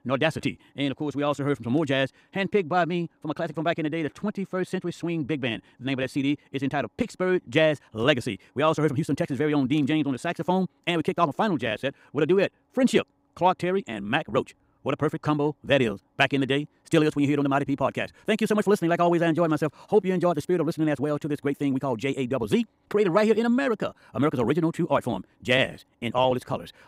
"Nordacity," And of course, we also heard from some more jazz handpicked by me from a classic from back in the day, the 21st Century Swing Big Band. The name of that CD is entitled Pittsburgh Jazz Legacy. We also heard from Houston, Texas' very own Dean James on the saxophone. And we kicked off a final jazz set with a duet, Friendship, Clark Terry and Mac Roach. What a perfect combo that is back in the day. Still is when you hear it on the Mighty P podcast. Thank you so much for listening. Like always, I enjoyed myself. Hope you enjoyed the spirit of listening as well to this great thing we call JAZZ, created right here in America. America's original true art form, jazz in all its colors.